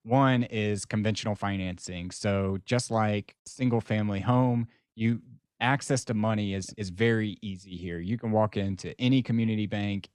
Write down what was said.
One is conventional financing. So just like single family home, you access to money is is very easy here. You can walk into any community bank,